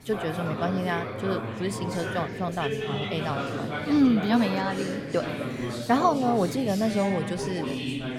就觉得说没关系，大家就是不是新车撞撞到也没关系，A 到也没关系，嗯，比较没压力。对。然后呢，我记得那时候我就是